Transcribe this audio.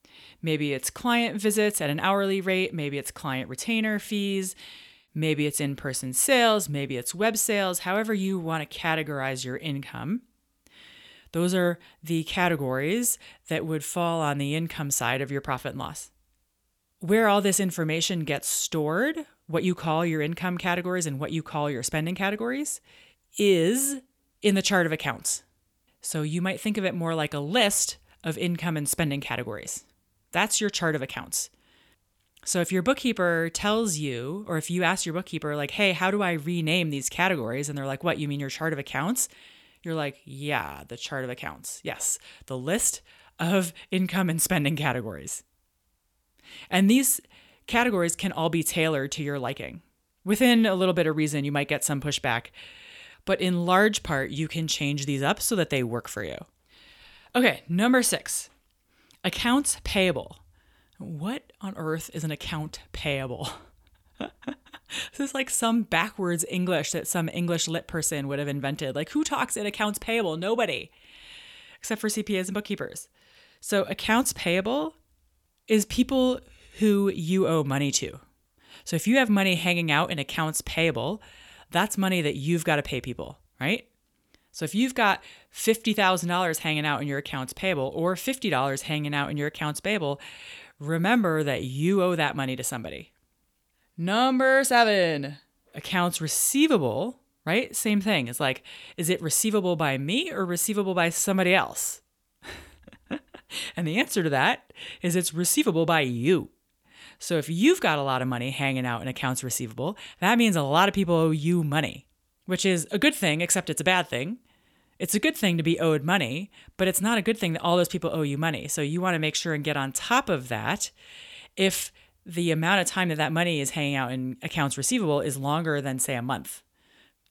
Maybe it's client visits at an hourly rate, maybe it's client retainer fees, maybe it's in person sales, maybe it's web sales, however, you want to categorize your income. Those are the categories that would fall on the income side of your profit and loss. Where all this information gets stored, what you call your income categories and what you call your spending categories, is in the chart of accounts. So you might think of it more like a list of income and spending categories. That's your chart of accounts. So if your bookkeeper tells you, or if you ask your bookkeeper, like, hey, how do I rename these categories? And they're like, what, you mean your chart of accounts? You're like, yeah, the chart of accounts. Yes, the list of income and spending categories. And these categories can all be tailored to your liking. Within a little bit of reason, you might get some pushback, but in large part, you can change these up so that they work for you. Okay, number six, accounts payable. What on earth is an account payable? This is like some backwards English that some English lit person would have invented. Like, who talks in accounts payable? Nobody, except for CPAs and bookkeepers. So, accounts payable is people who you owe money to. So, if you have money hanging out in accounts payable, that's money that you've got to pay people, right? So, if you've got $50,000 hanging out in your accounts payable or $50 hanging out in your accounts payable, remember that you owe that money to somebody. Number 7, accounts receivable, right? Same thing. It's like, is it receivable by me or receivable by somebody else? and the answer to that is it's receivable by you. So if you've got a lot of money hanging out in accounts receivable, that means a lot of people owe you money, which is a good thing, except it's a bad thing. It's a good thing to be owed money, but it's not a good thing that all those people owe you money. So you want to make sure and get on top of that. If the amount of time that that money is hanging out in accounts receivable is longer than say a month